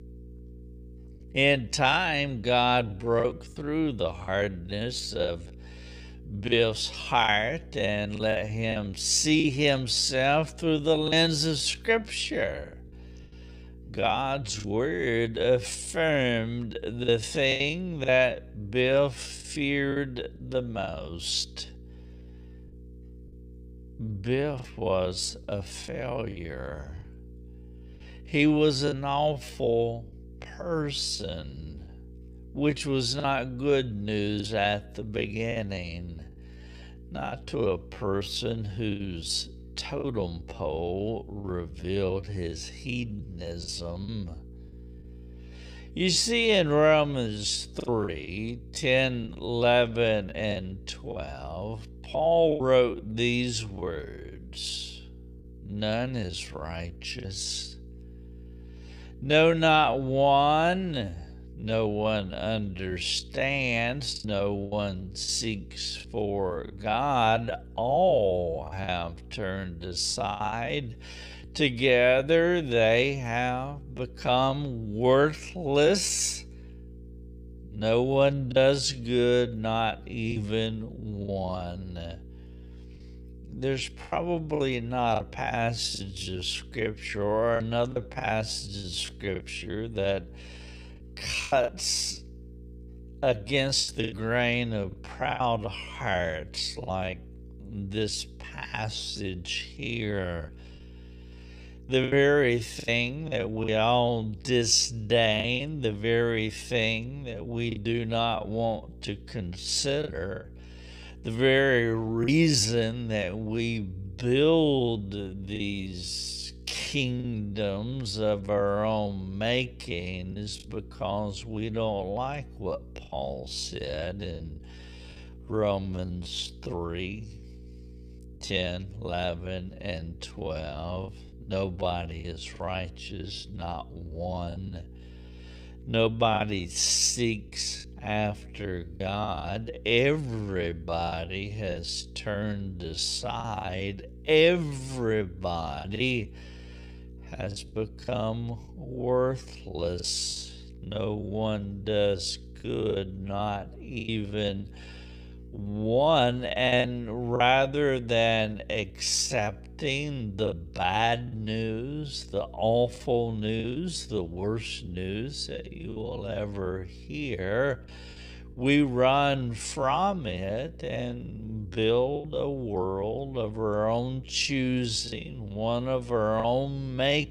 in time god broke through the hardness of biff's heart and let him see himself through the lens of scripture god's word affirmed the thing that biff feared the most. biff was a failure he was an awful person which was not good news at the beginning not to a person whose totem pole revealed his hedonism you see in romans three ten eleven and twelve paul wrote these words. None is righteous. No, not one. No one understands. No one seeks for God. All have turned aside. Together they have become worthless. No one does good, not even one. There's probably not a passage of Scripture or another passage of Scripture that cuts against the grain of proud hearts like this passage here. The very thing that we all disdain, the very thing that we do not want to consider, the very reason that we build these kingdoms of our own making is because we don't like what Paul said in Romans 3 10, 11, and 12. Nobody is righteous, not one. Nobody seeks after God. Everybody has turned aside. Everybody has become worthless. No one does good, not even. One, and rather than accepting the bad news, the awful news, the worst news that you will ever hear, we run from it and build a world of our own choosing, one of our own